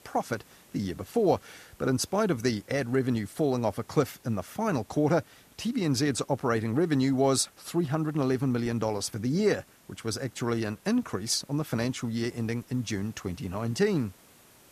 profit the year before. But in spite of the ad revenue falling off a cliff in the final quarter, TVNZ's operating revenue was $311 million for the year, which was actually an increase on the financial year ending in June 2019.